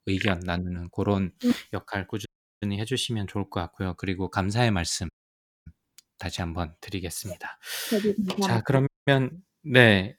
의견 나누는 그런 역할 꾸준히 해주시면 좋을 것 같고요. 그리고 감사의 말씀 다시 한번 드리겠습니다. 감사합니다. 자 그러면 네